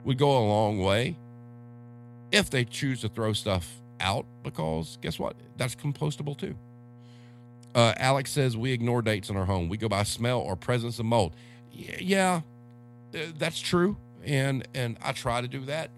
would go a long way if they choose to throw stuff out because guess what? That's compostable too. Uh, Alex says we ignore dates in our home. We go by smell or presence of mold. Yeah, that's true, and and I try to do that.